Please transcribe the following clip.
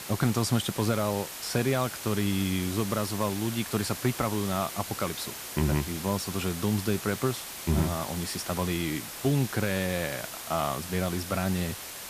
Okrem toho som ešte pozeral seriál, ktorý zobrazoval ľudí, ktorí sa pripravujú na apokalypsu. Mm-hmm. Volalo sa to, že doomsday preppers. Mm-hmm. A oni si stavali bunkre a zbierali zbranie.